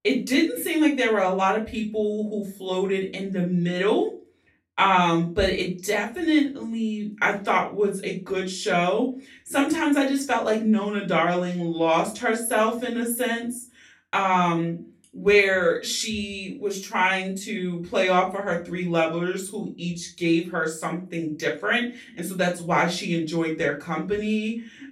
It didn't seem like there were a lot of people who floated in the middle, um, but it definitely, I thought, was a good show. Sometimes I just felt like Nona Darling lost herself in a sense, um, where she was trying to play off of her three lovers who each gave her something different. And so that's why she enjoyed their company.